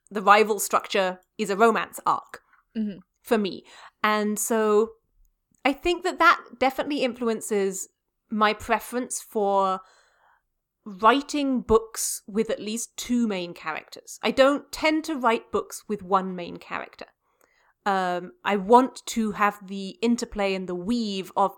the rival structure is a romance arc mm-hmm. for me and so i think that that definitely influences my preference for writing books with at least two main characters i don't tend to write books with one main character um, i want to have the interplay and the weave of